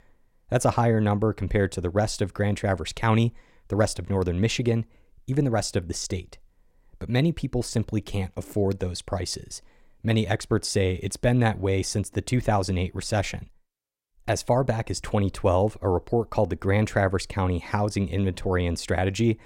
That's a higher number compared to the rest of Grand Traverse County, the rest of Northern Michigan. Even the rest of the state. But many people simply can't afford those prices. Many experts say it's been that way since the 2008 recession. As far back as 2012, a report called the Grand Traverse County Housing Inventory and Strategy